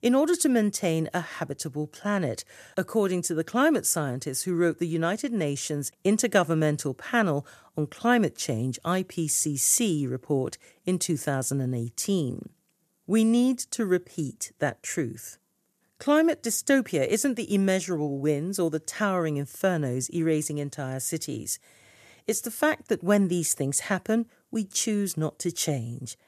in order to maintain a habitable planet, according to the climate scientists who wrote the United Nations Intergovernmental Panel on Climate Change IPCC report in 2018. We need to repeat that truth. Climate dystopia isn't the immeasurable winds or the towering infernos erasing entire cities. It's the fact that when these things happen, we choose not to change.